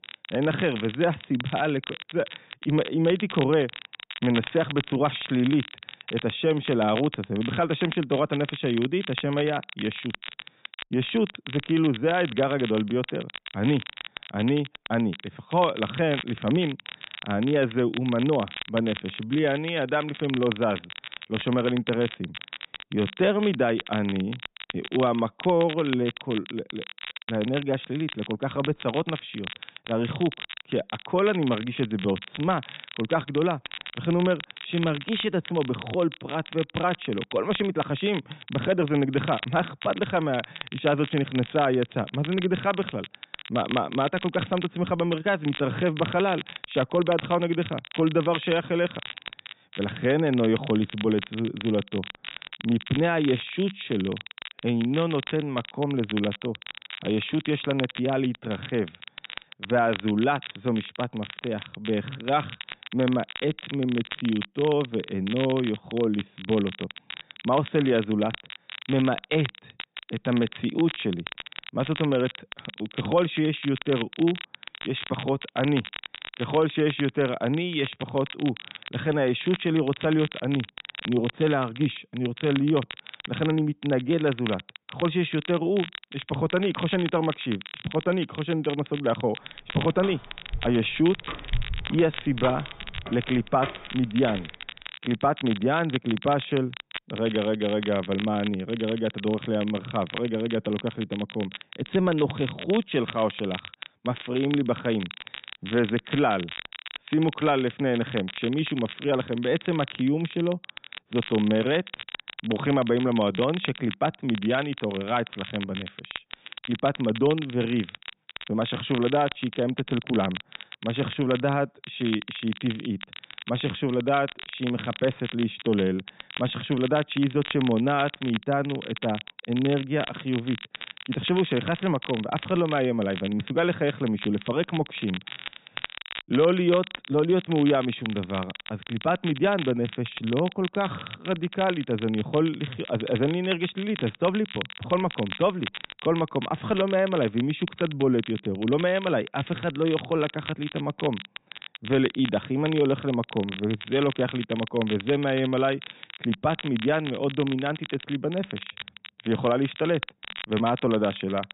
אין אחר, וזה הסיבה לכ... זה... אם, אם הייתי קורא, מנסח בצורה שלילית את השם של הערוץ הזה, ובכלל את השם של תורת הנפש היהודית, השם היה ישות. ישות זה כאילו, זה האתגר הגדול ביותר. אני. אני. אני. לכן, לפעמים, האני הזה הוא מנוע בנפש. בלי אני, אדם לפעמים לא זז, לא שומר על אינטרסים. יותר מדי אני, הוא המקור לכל... לאנרגיה השלילית, לכל כך הרבה צרות נפשיות, לריחוק. כי הכל אני מרגיש את זה בעוצמה כל כך גדולה. ולכן הוא אומר, שמרגיש את עצמו בכל פרט ופרט שלו. כל מה שמתלחשים בחדר זה נגדך. מה אכפת לך מהאישה הזאת שנכנסה, יצאה? מה זה נגדך בכלל? מה אתה כל כך שם את עצמך במרכז, מתרחב בחלל, שהכל בעדך נגדך, כל דבר שייך אליך. ולכן אינו יכול לסבול את זולתו. מפני הישות שלו, אינו נותן מקום לזולתו. הישות יש לה נטייה להתרחב. והזולת, זו משפט מפתח, בהכרח ממעט ממציאותו ואינו יכול לסבול אותו. מה עושה לי הזולת? ממעט את המציאות שלי. מה זאת אומרת? ככל שיש יותר הוא, יש פחות אני. ככל שיש יותר אני, יש פחות הוא. לכן הישות שלי רוצה להיות אני. אני רוצה להרגיש, אני רוצה להיות. לכן אני מתנגד לזולת. ככל שיש יותר הוא, יש פחות אני, ככל שאני יותר מקשיב. יש פחות אני, ככל שאני יותר נסוג לאחור, יש פחות אני. הישות היא הסיבה לקליפת מדיין. קליפת מדיין זה קליפה של... רגע, רגע, רגע, אבל מה אני? רגע, רגע, אתה דורך לי המרחב. רגע, רגע, אתה לוקח לי את המקום. עצם הנוכחות שלך או שלך מפריעים לי בחיים. וזה כלל, שימו כלל לפני עיניכם. כשמישהו מפריע לכם בעצם הקיום שלו, זאת אומרת, ברוכים הבאים למועדון, שקליפת מדיאן התעוררה אצלכם בנפש. קליפת מדון וריב. ומה שחשוב לדעת, שהיא קיימת אצל כולם. מה שחשוב לדעת, שהיא, שהיא טבעית. מה שחשוב לדעת, שהיא מחפשת להשתולל. מה שחשוב לדעת, שהיא זאת שמונעת מאיתנו את האנרגיה החיובית. כי תחשבו, שהייחס למקום, ואף אחד לא מאיים עליי, ואני מסוגל לחייך למישהו, לפרק מוקשים, לא להיות, לא להיות מאוים משום דבר, אז קליפת מדיין בנפש לא כל כך רדיקלית, אז אני יכול... לחי... אז, אז אין לי אנרגיה שלילית, אז טוב לי פה, בכל מקום, טוב לי. כל מקום, אף אחד לא מאיים עליי, ואם מישהו קצת בולט יותר, הוא לא מאיים עליי. אף אחד לא יכול לקחת לי את המקום. ולאידך, אם אני הולך למקום, וזה לוקח לי את המקום, וזה מאיים עליי, קליפת מדיין מאוד דומיננטית אצלי בנפש, והיא יכולה להשתלט. ומה התולדה שלה?